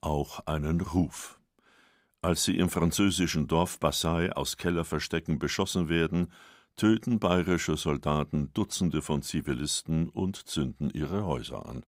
auch einen Ruf, als sie im französischen Dorf Bassay aus Kellerverstecken beschossen werden. Töten bayerische Soldaten Dutzende von Zivilisten und zünden ihre Häuser an.